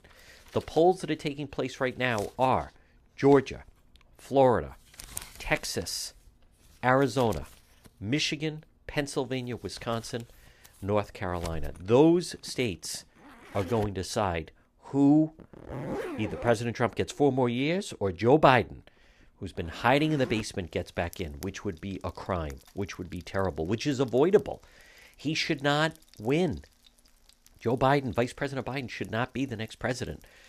The polls that are taking place right now are Georgia, Florida, Texas, Arizona, Michigan, Pennsylvania, Wisconsin, North Carolina. Those states are going to decide who either President Trump gets four more years or Joe Biden. Who's been hiding in the basement gets back in, which would be a crime, which would be terrible, which is avoidable. He should not win. Joe Biden, Vice President Biden, should not be the next president.